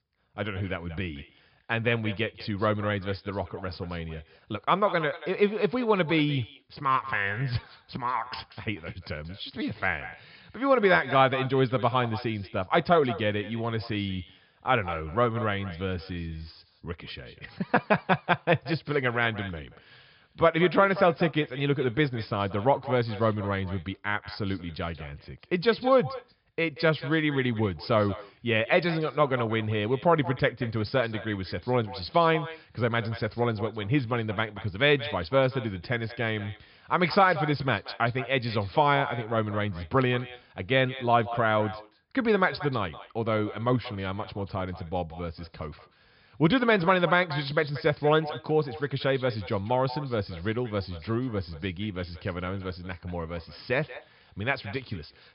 I don't know who that would be, and then we get to Roman Reigns versus The Rock at WrestleMania. Look, I'm not going to, if we want to be smart fans, Smarks, I hate those terms, just be a fan. But if you want to be that guy that enjoys the behind the scenes stuff, I totally get it. You want to see, I don't know, Roman Reigns versus Ricochet. just putting a random name. But if you're trying to sell tickets and you look at the business side, The Rock versus Roman Reigns would be absolutely gigantic. It just would. It just really, really would. So, yeah, Edge is not going to win here. We'll probably protect him to a certain degree with Seth Rollins, which is fine, because I imagine Seth Rollins won't win his Money in the Bank because of Edge, vice versa, do the tennis game. I'm excited for this match. I think Edge is on fire. I think Roman Reigns is brilliant. Again, live crowd. Could be the match of the night, although emotionally, I'm much more tied into Bob versus Kof. We'll do the men's Money in the Banks. We just mentioned Seth Rollins. Of course, it's Ricochet versus John Morrison versus Riddle versus Drew versus Big E versus Kevin Owens versus Nakamura versus Seth. I mean, that's ridiculous.